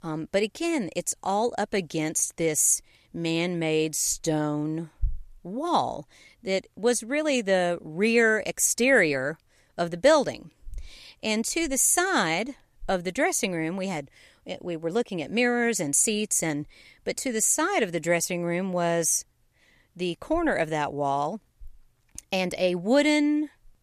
Um, but again, it's all up against this man-made stone wall that was really the rear exterior of the building. And to the side of the dressing room, we had we were looking at mirrors and seats. And, but to the side of the dressing room was the corner of that wall. And a wooden